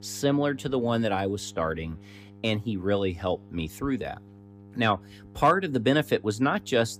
similar to the one that I was starting. And he really helped me through that. Now, part of the benefit was not just